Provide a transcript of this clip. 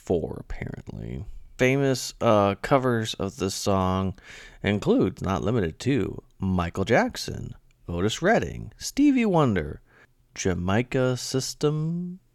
apparently. Famous uh, covers of this song include, not limited to, Michael Jackson, Otis Redding, Stevie Wonder, Jamaica System,